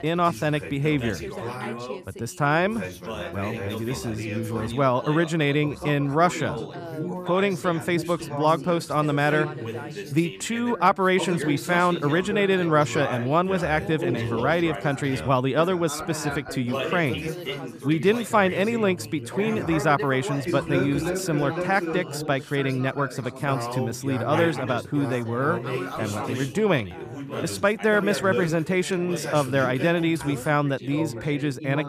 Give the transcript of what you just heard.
inauthentic behavior. But this time, well, maybe this is usual as well, originating in Russia. Quoting from Facebook's blog post on the matter, the two operations we found originated in Russia, and one was active in a variety of countries, while the other was specific to Ukraine. We didn't find any links between these operations, but they used similar tactics by creating networks of accounts to mislead others about who they were and what they were doing. Despite their misrepresentations of their identities, we found that these pages and